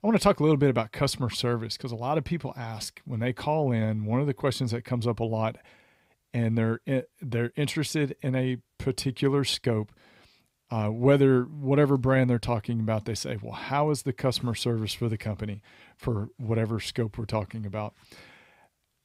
I want to talk a little bit about customer service because a lot of people ask when they call in. One of the questions that comes up a lot, and they're in, they're interested in a particular scope. Uh, whether whatever brand they're talking about, they say, Well, how is the customer service for the company for whatever scope we're talking about?